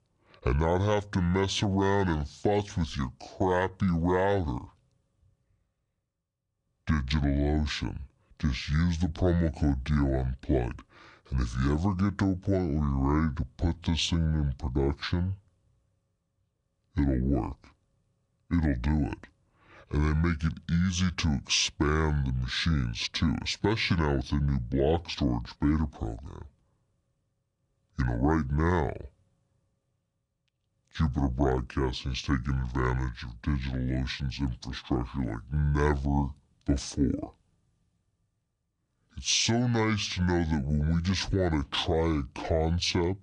and not have to mess around and fuss with your crappy router DigitalOcean just use the promo code deal unplugged and if you ever get to a point where you're ready to put this thing in production it'll work it'll do it and they make it easy to expand the machines, too, especially now with the new block storage beta program. You know, right now, Jupyter Broadcasting is taking advantage of DigitalOcean's infrastructure like never before. It's so nice to know that when we just want to try a